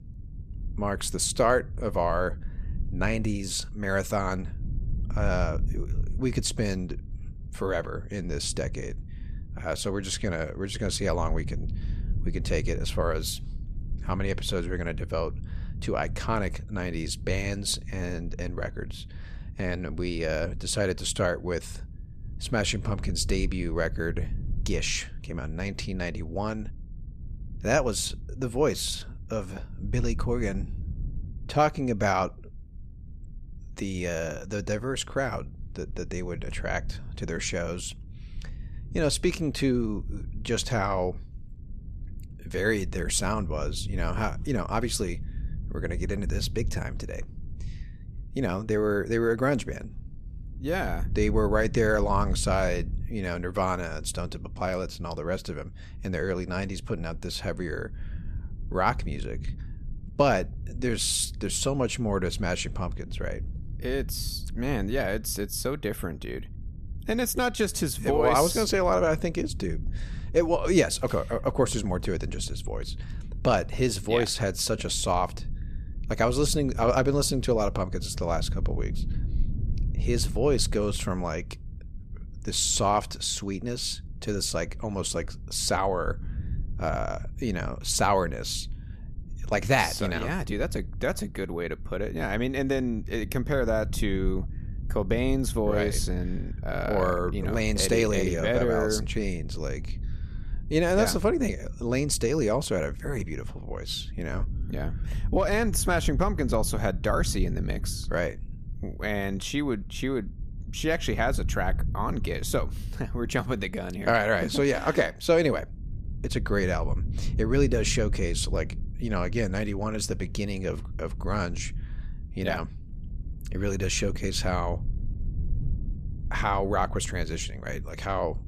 marks the start of our 90s marathon. Uh, We could spend forever in this decade. Uh, so we're just gonna we're just gonna see how long we can we can take it as far as how many episodes we're gonna devote to iconic '90s bands and, and records, and we uh, decided to start with Smashing Pumpkins' debut record. Gish came out in 1991. That was the voice of Billy Corgan talking about the uh, the diverse crowd that, that they would attract to their shows. You know, speaking to just how varied their sound was. You know, how you know, obviously, we're gonna get into this big time today. You know, they were they were a grunge band. Yeah, they were right there alongside you know Nirvana, Stone Temple Pilots, and all the rest of them in the early '90s, putting out this heavier rock music. But there's there's so much more to Smashing Pumpkins, right? It's man, yeah, it's it's so different, dude. And it's not just his voice. It, well, I was going to say a lot of it. I think is dude. It well yes. Okay, of course. There's more to it than just his voice, but his voice yeah. had such a soft. Like I was listening. I've been listening to a lot of Pumpkins just the last couple of weeks. His voice goes from like this soft sweetness to this like almost like sour, uh, you know sourness, like that. So, you know, yeah, dude. That's a that's a good way to put it. Yeah, I mean, and then it, compare that to. Cobain's voice right. and uh or you know, Lane Eddie, Staley Eddie of them, Alice in Chains, like you know, and that's yeah. the funny thing. Lane Staley also had a very beautiful voice, you know. Yeah, well, and Smashing Pumpkins also had Darcy in the mix, right? And she would, she would, she actually has a track on Giz. So we're jumping the gun here. All right, all right. So yeah, okay. So anyway, it's a great album. It really does showcase, like you know, again, '91 is the beginning of of grunge, you yeah. know. It really does showcase how how rock was transitioning, right? Like how